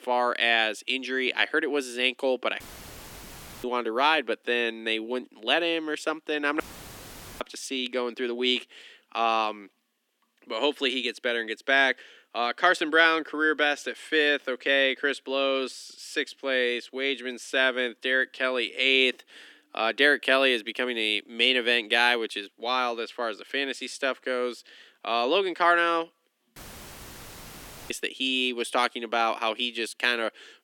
far as injury. I heard it was his ankle, but I he wanted to ride, but then they wouldn't let him or something. I'm not have to see going through the week. Um, but hopefully he gets better and gets back. Uh Carson Brown, career best at fifth. Okay. Chris Blows, sixth place, wageman seventh, Derek Kelly, eighth. Uh Derek Kelly is becoming a main event guy, which is wild as far as the fantasy stuff goes. Uh Logan Carnell uh race that he was talking about how he just kind of